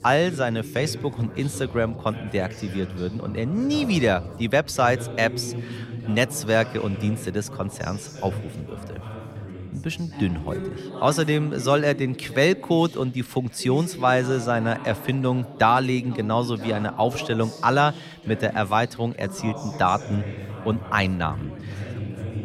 all seine Facebook- und Instagram-Konten deaktiviert würden und er nie wieder die Websites, Apps, Netzwerke und Dienste des Konzerns aufrufen dürfte. Ein bisschen dünnhäutig. Außerdem soll er den Quellcode und die Funktionsweise seiner Erfindung darlegen, genauso wie eine Aufstellung aller mit der Erweiterung erzielten Daten und Einnahmen.